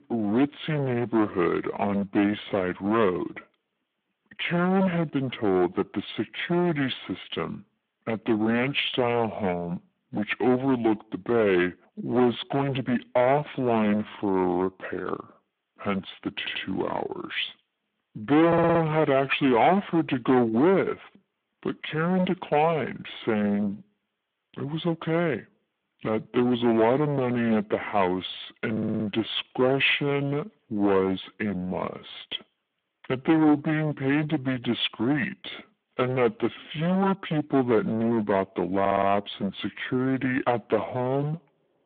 ritzy neighborhood on Bayside Road. Karen had been told that the security system at the ranch style home, which overlooked the bay, was going to be offline for a repair, hence the two hours. Bill had actually offered to go with, but Karen declined, saying it was okay, that there was a lot of money at the house and discretion was a must, that they were being paid to be discreet, and that the fewer people that knew about the lapse in security at the home